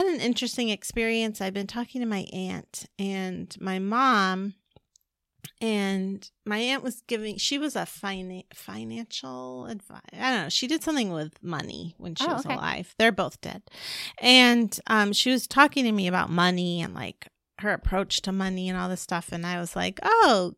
an interesting experience. I've been talking to my aunt and my mom and my aunt was giving she was a finan, financial advice. i don't know she did something with money when she oh, was okay. alive they're both dead and um, she was talking to me about money and like her approach to money and all this stuff and i was like oh